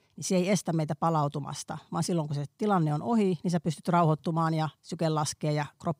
niin se ei estä meitä palautumasta, vaan silloin kun se tilanne on ohi, niin sä pystyt rauhoittumaan ja syke laskee ja